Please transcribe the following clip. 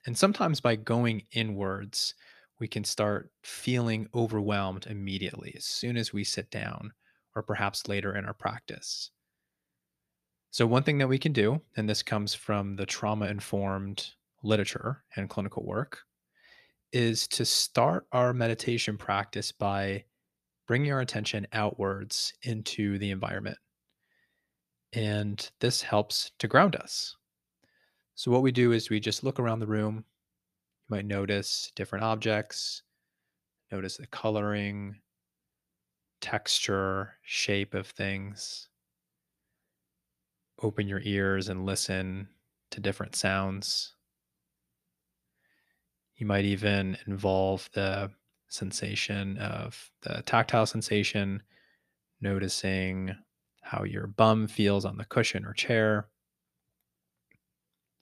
And sometimes by going inwards, we can start feeling overwhelmed immediately as soon as we sit down, or perhaps later in our practice. So, one thing that we can do, and this comes from the trauma informed literature and clinical work, is to start our meditation practice by bringing our attention outwards into the environment. And this helps to ground us. So, what we do is we just look around the room. You might notice different objects, notice the coloring, texture, shape of things. Open your ears and listen to different sounds. You might even involve the sensation of the tactile sensation, noticing how your bum feels on the cushion or chair.